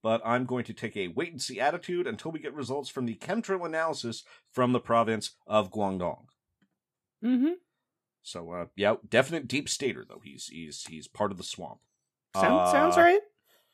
but I'm going to take a wait-and-see attitude until we get results from the chemtrail analysis from the province of Guangdong. hmm So, uh, yeah, definite Deep Stater, though. He's, he's, he's part of the swamp. Sounds, uh, sounds right.